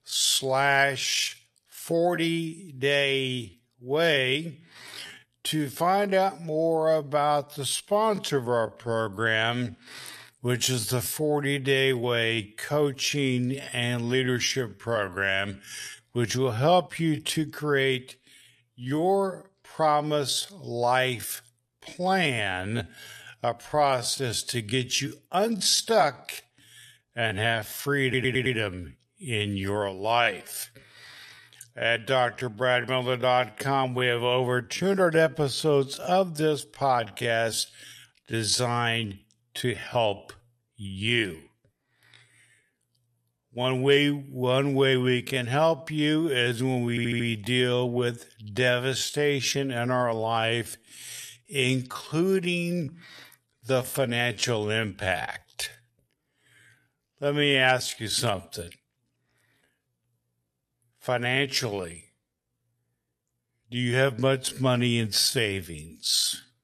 slash 40 day way, to find out more about the sponsor of our program, which is the 40-day way coaching and leadership program, which will help you to create your promise life plan, a process to get you unstuck and have freedom in your life. At drbradmiller.com, we have over 200 episodes of this podcast designed to help you. One way, one way we can help you is when we deal with devastation in our life, including the financial impact. Let me ask you something. Financially, do you have much money in savings?